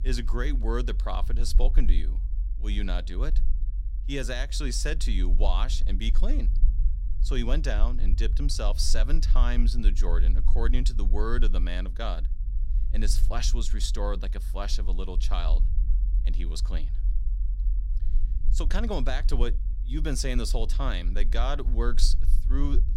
it is a great word the prophet has spoken to you. Will you not do it? He has actually said to you, Wash and be clean. So he went down and dipped himself seven times in the Jordan according to the word of the man of God. And his flesh was restored like a flesh of a little child, and he was clean. So kind of going back to what you've been saying this whole time, that God works through